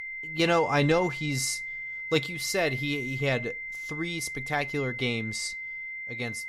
You know, I know he's like you said, he he had three spectacular games against